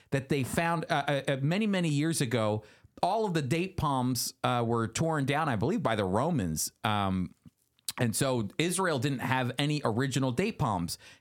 that they found uh, uh, many many years ago. All of the date palms uh, were torn down, I believe, by the Romans. Um and so Israel didn't have any original date palms,